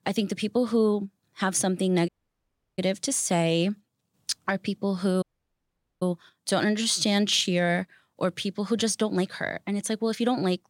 I think the people who have something negative to say are people who don't understand cheer or people who just don't like her. And it's like, well, if you don't like